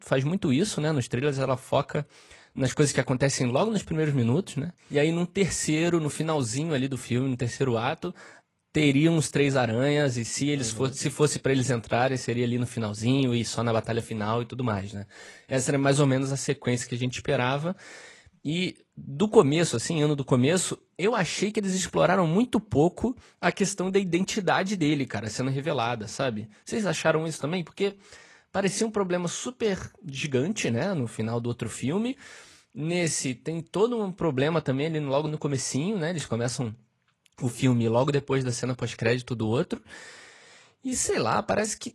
faz muito isso, né? Nos trailers ela foca. Nas coisas que acontecem logo nos primeiros minutos, né? E aí, no terceiro, no finalzinho ali do filme, no terceiro ato, teriam os três aranhas, e se eles uhum. fosse, fosse para eles entrarem, seria ali no finalzinho, e só na batalha final e tudo mais, né? Essa era mais ou menos a sequência que a gente esperava. E do começo, assim, ano do começo, eu achei que eles exploraram muito pouco a questão da identidade dele, cara, sendo revelada, sabe? Vocês acharam isso também? Porque. Parecia um problema super gigante, né? No final do outro filme. Nesse, tem todo um problema também ali logo no comecinho, né? Eles começam o filme logo depois da cena pós-crédito do outro. E sei lá, parece que